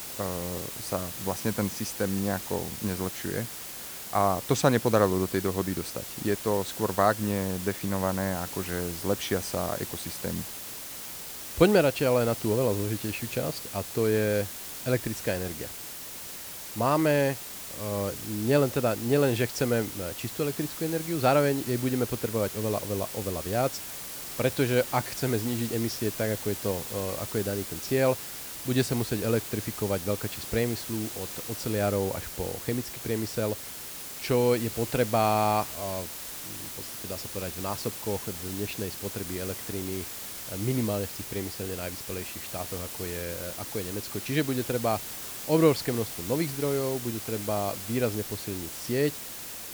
uh, sa vlastne ten systém nejako nezlepšuje. A to sa nepodarilo do tej dohody dostať. Je to skôr vágne definované, ako že zlepšia sa ekosystémy. Poďme radšej ale na tú oveľa zložitejšiu časť a to je elektrická energia. Máme uh, nielen teda, nielen, že chceme čistú elektrickú energiu, zároveň jej budeme potrebovať oveľa, oveľa, oveľa viac. Pretože ak chceme znižiť emisie tak, ako je, to, ako je daný ten cieľ, bude sa musieť elektrifikovať veľká časť priemyslu od oceliarov až po chemický priemysel, čo je potreba v podstate dá sa povedať v násobkoch dnešnej spotreby elektriny minimálne v tých priemyselne najvyspelejších štátoch, ako je, ako je Nemecko. Čiže bude treba obrovské množstvo nových zdrojov, bude treba výrazne posilniť sieť